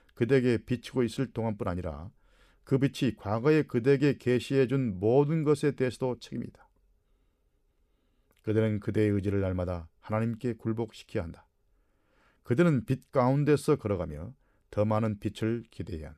그대에게 비추고 있을 동안뿐 아니라 그 빛이 과거에 그대에게 계시해준 모든 것에 대해서도 책임이다. 그대는 그대의 의지를 날마다 하나님께 굴복시켜야 한다. 그대는 빛 가운데서 걸어가며 더 많은 빛을 기대해야